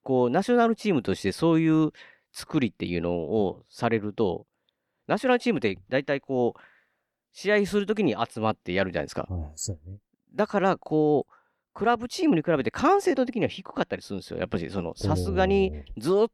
こう、ナショナルチームとして、そういう作りっていうのをされると、ナショナルチームって、たいこう、試合するときに集まってやるじゃないですか。はいね、だから、こう、クラブチームに比べて、完成度的には低かったりするんですよ。やっぱりそのさすがに、ずっ